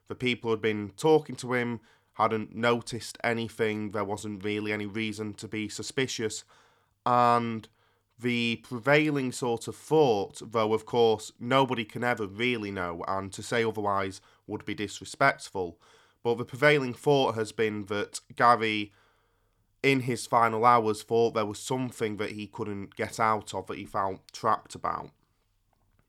the people had been talking to him. Hadn't noticed anything, there wasn't really any reason to be suspicious. And the prevailing sort of thought, though, of course, nobody can ever really know, and to say otherwise would be disrespectful, but the prevailing thought has been that Gary, in his final hours, thought there was something that he couldn't get out of that he felt trapped about,